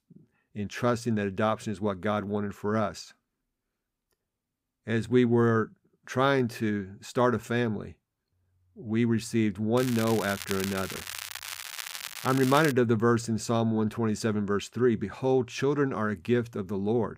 in trusting that adoption is what God wanted for us. As we were trying to start a family, we received one no after another. I'm reminded of the verse in Psalm 127, verse 3 Behold, children are a gift of the Lord.